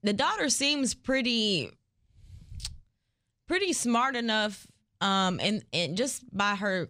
The daughter seems pretty, pretty smart enough, um, and and just by her